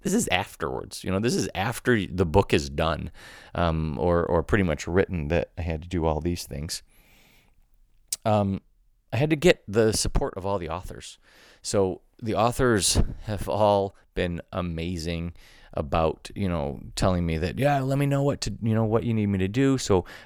this is afterwards you know this is after the book is done um, or, or pretty much written that i had to do all these things um, i had to get the support of all the authors so the authors have all been amazing about you know telling me that yeah let me know what to you know what you need me to do so